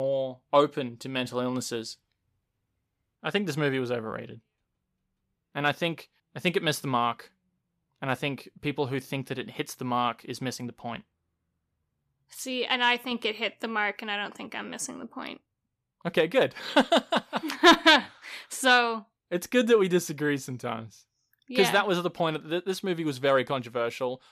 open to mental illnesses i think this movie was overrated and i think i think it missed the mark and i think people who think that it hits the mark is missing the point. see and i think it hit the mark and i don't think i'm missing the point okay good so it's good that we disagree sometimes because yeah. that was the point that this movie was very controversial